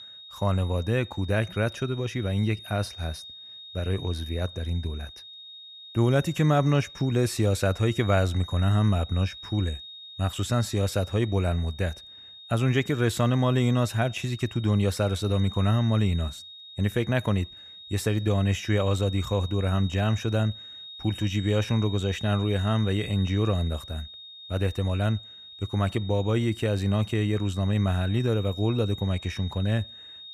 خانواده کودک رد شده باشی و این یک اصل هست برای عضویت در این دولت دولتی که مبناش پوله سیاست که وضع میکنه هم مبناش پوله مخصوصاً سیاست بلند مدت از اونجا که رسانه مال ایناست هر چیزی که تو دنیا سر صدا میکنه هم مال ایناست یعنی فکر نکنید یه سری دانشجوی آزادی دوره هم جمع شدن پول تو جیبیاشون رو گذاشتن روی هم و یه انجیو رو انداختن. بعد احتمالا به کمک بابایی یکی از اینا که یه روزنامه محلی داره و قول داده کمکشون کنه